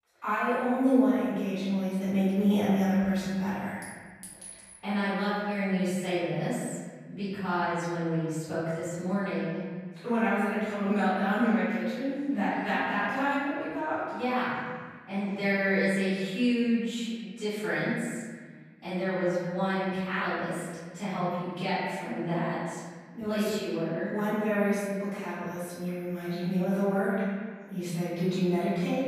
I only want to engage in ways that make me and the other person better. And I love hearing you say this because when we spoke this morning, when i was in a total meltdown in my kitchen that, mm-hmm. that that time that we talked yeah and there is a huge difference and there was one catalyst to help you get from that there place was you were one very simple catalyst and you reminded me with a word you said did you